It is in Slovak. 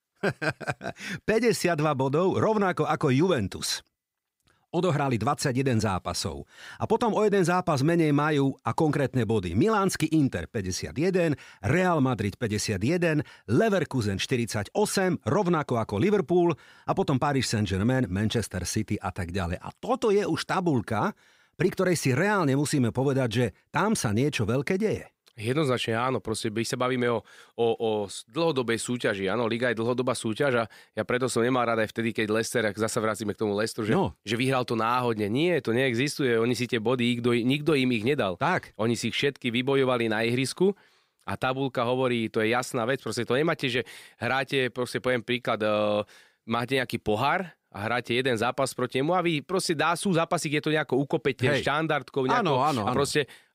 52 bodov, rovnako ako Juventus odohrali 21 zápasov. A potom o jeden zápas menej majú a konkrétne body. Milánsky Inter 51, Real Madrid 51, Leverkusen 48, rovnako ako Liverpool a potom Paris Saint-Germain, Manchester City a tak ďalej. A toto je už tabulka, pri ktorej si reálne musíme povedať, že tam sa niečo veľké deje. Jednoznačne áno, proste my sa bavíme o, o, o dlhodobej súťaži, áno, Liga je dlhodobá súťaž a ja preto som nemal rada aj vtedy, keď Lester, ak zase vracíme k tomu Lestru, že, no. že vyhral to náhodne. Nie, to neexistuje, oni si tie body, nikto, nikto im ich nedal. Tak. Oni si ich všetky vybojovali na ihrisku a tabulka hovorí, to je jasná vec, proste to nemáte, že hráte, proste poviem príklad, máte nejaký pohár a hráte jeden zápas proti nemu a vy dá sú zápasy, kde to nejako ukopete štandardkov nejako ano, ano, ano. a proste,